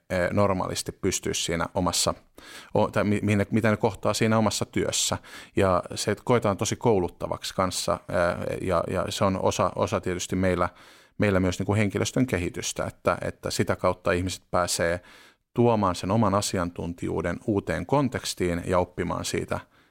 normaalisti pystyy siinä omassa, tai mitä ne kohtaa siinä omassa työssä. Ja se että koetaan tosi kouluttavaksi kanssa ja, ja se on osa, osa tietysti meillä meillä myös niin kuin henkilöstön kehitystä, että, että sitä kautta ihmiset pääsee tuomaan sen oman asiantuntijuuden uuteen kontekstiin ja oppimaan siitä